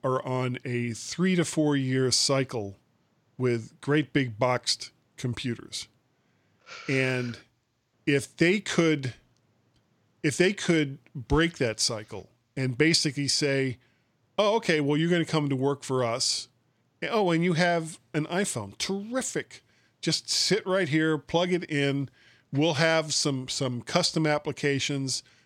are on a three to four year cycle with great big boxed computers and if they could if they could break that cycle and basically say oh okay well you're going to come to work for us oh and you have an iPhone terrific just sit right here plug it in we'll have some some custom applications